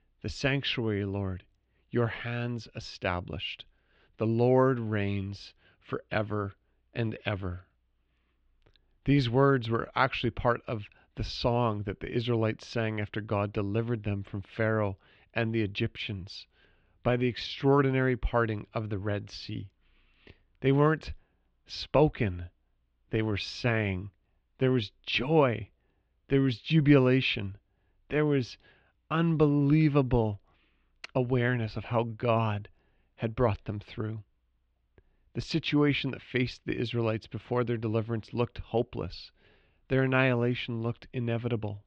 The sanctuary, Lord, your hands established. The Lord reigns forever and ever. These words were actually part of the song that the Israelites sang after God delivered them from Pharaoh and the Egyptians by the extraordinary parting of the Red Sea. They weren't spoken, they were sang. There was joy, there was jubilation, there was Unbelievable awareness of how God had brought them through. The situation that faced the Israelites before their deliverance looked hopeless. Their annihilation looked inevitable